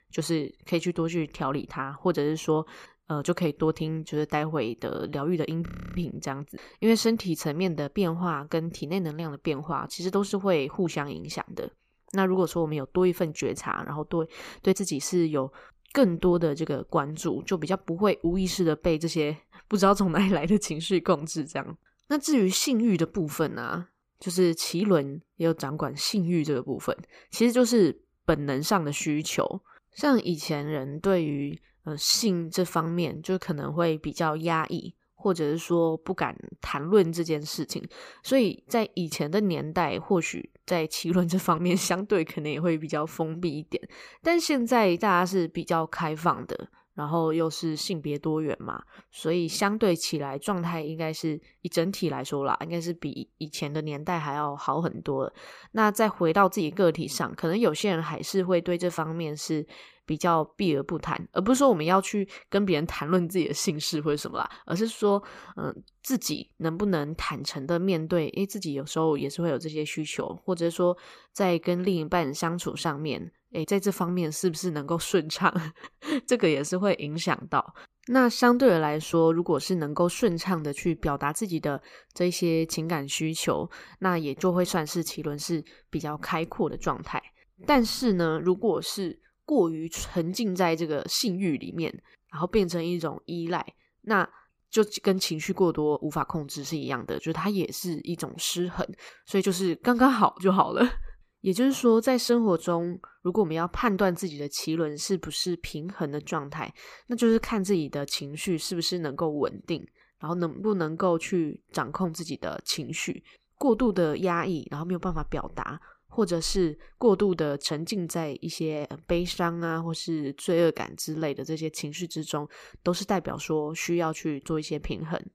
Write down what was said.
就是可以去多去调理它，或者是说，呃，就可以多听就是待会的疗愈的音频这样子，因为身体层面的变化跟体内能量的变化其实都是会互相影响的。那如果说我们有多一份觉察，然后对对自己是有。更多的这个关注，就比较不会无意识的被这些不知道从哪里来的情绪控制。这样，那至于性欲的部分啊，就是奇轮也有掌管性欲这个部分，其实就是本能上的需求。像以前人对于呃性这方面，就可能会比较压抑，或者是说不敢谈论这件事情。所以在以前的年代，或许。在奇伦这方面，相对可能也会比较封闭一点，但现在大家是比较开放的，然后又是性别多元嘛，所以相对起来状态应该是一整体来说啦，应该是比以前的年代还要好很多。那再回到自己个体上，可能有些人还是会对这方面是。比较避而不谈，而不是说我们要去跟别人谈论自己的姓氏或者什么啦，而是说，嗯，自己能不能坦诚的面对？哎，自己有时候也是会有这些需求，或者说在跟另一半相处上面，诶、欸、在这方面是不是能够顺畅？这个也是会影响到。那相对来说，如果是能够顺畅的去表达自己的这些情感需求，那也就会算是奇轮是比较开阔的状态。但是呢，如果是过于沉浸在这个性欲里面，然后变成一种依赖，那就跟情绪过多无法控制是一样的，就是它也是一种失衡，所以就是刚刚好就好了。也就是说，在生活中，如果我们要判断自己的奇轮是不是平衡的状态，那就是看自己的情绪是不是能够稳定，然后能不能够去掌控自己的情绪，过度的压抑，然后没有办法表达。或者是过度的沉浸在一些悲伤啊，或是罪恶感之类的这些情绪之中，都是代表说需要去做一些平衡